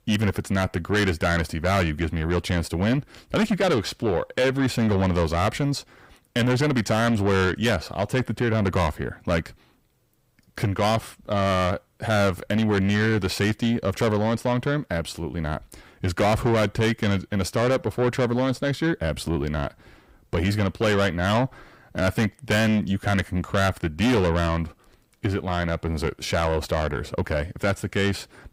even if it's not the greatest dynasty value, gives me a real chance to win." I think you've got to explore every single one of those options. And there's going to be times where, yes, I'll take the tier down to Goff here. Like, can Goff uh, have anywhere near the safety of Trevor Lawrence long term? Absolutely not. Is Goff who I'd take in a, in a startup before Trevor Lawrence next year? Absolutely not. But he's going to play right now. And I think then you kind of can craft the deal around. Is it line up and is it shallow starters? Okay. If that's the case,